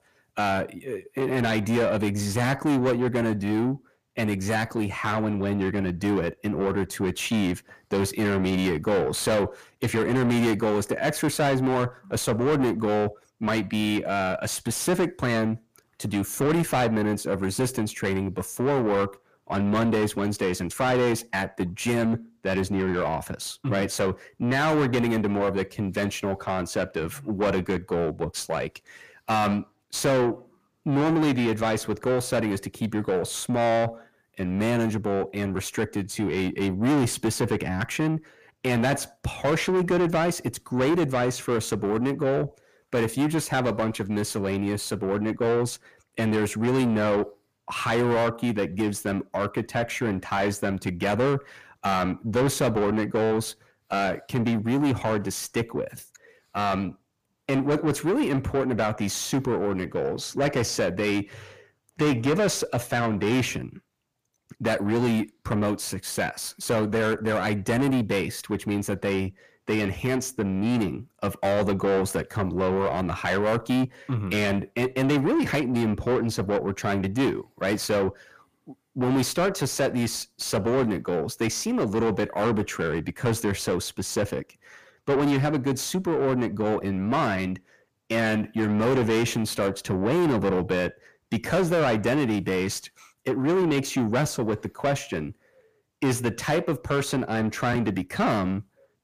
uh, an idea of exactly what you're going to do and exactly how and when you're going to do it in order to achieve those intermediate goals. So, if your intermediate goal is to exercise more, a subordinate goal might be uh, a specific plan to do 45 minutes of resistance training before work on mondays wednesdays and fridays at the gym that is near your office mm-hmm. right so now we're getting into more of the conventional concept of what a good goal looks like um, so normally the advice with goal setting is to keep your goals small and manageable and restricted to a, a really specific action and that's partially good advice it's great advice for a subordinate goal but if you just have a bunch of miscellaneous subordinate goals and there's really no hierarchy that gives them architecture and ties them together um, those subordinate goals uh, can be really hard to stick with um, and what, what's really important about these superordinate goals like i said they they give us a foundation that really promotes success so they're they're identity based which means that they they enhance the meaning of all the goals that come lower on the hierarchy mm-hmm. and, and and they really heighten the importance of what we're trying to do right so when we start to set these subordinate goals they seem a little bit arbitrary because they're so specific but when you have a good superordinate goal in mind and your motivation starts to wane a little bit because they're identity based it really makes you wrestle with the question is the type of person i'm trying to become